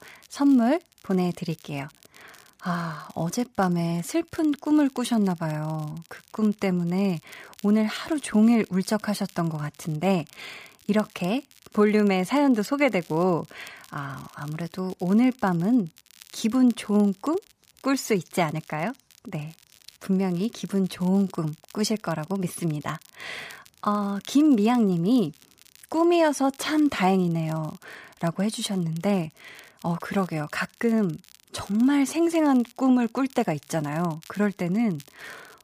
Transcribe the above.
선물 보내드릴게요. 아 어젯밤에 슬픈 꿈을 꾸셨나봐요. 그꿈 때문에 오늘 하루 종일 울적하셨던 것 같은데 이렇게 볼륨의 사연도 소개되고 아, 아무래도 오늘 밤은 기분 좋은 꿈? 꿀수 있지 않을까요? 네. 분명히 기분 좋은 꿈 꾸실 거라고 믿습니다. 어, 김미양님이 꿈이어서 참 다행이네요. 라고 해주셨는데, 어, 그러게요. 가끔 정말 생생한 꿈을 꿀 때가 있잖아요. 그럴 때는